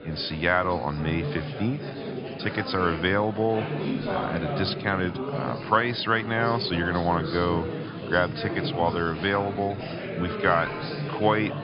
in Seattle on May 15th. Tickets are available uh, at a discounted uh, price right now, so you're going to want to go grab tickets while they're available. We've got Quite